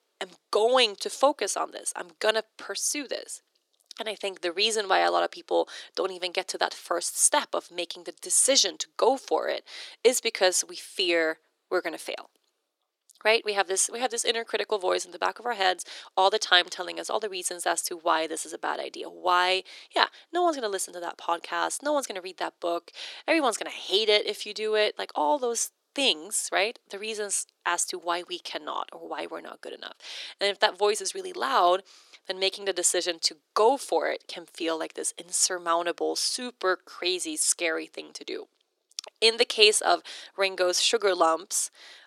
am going to focus on this i'm going to pursue this and i think the reason why a lot of people don't even get to that first step of making the decision to go for it is because we fear we're going to fail. Right? We have this we have this inner critical voice in the back of our heads all the time telling us all the reasons as to why this is a bad idea. Why? Yeah, no one's going to listen to that podcast. No one's going to read that book. Everyone's going to hate it if you do it. Like all those things, right? The reasons as to why we cannot or why we're not good enough. And if that voice is really loud, then making the decision to go for it can feel like this insurmountable, super crazy, scary thing to do in the case of ringo's sugar lumps